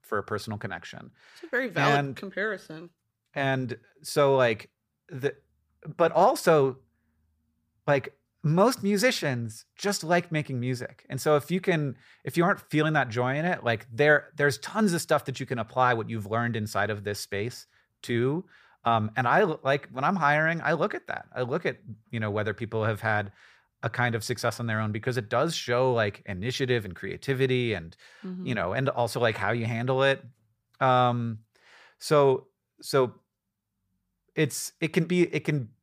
for a personal connection. It's a very valid and, comparison, and so like the, but also like most musicians just like making music. And so if you can if you aren't feeling that joy in it, like there there's tons of stuff that you can apply what you've learned inside of this space to um and I like when I'm hiring, I look at that. I look at, you know, whether people have had a kind of success on their own because it does show like initiative and creativity and mm-hmm. you know, and also like how you handle it. Um so so it's it can be it can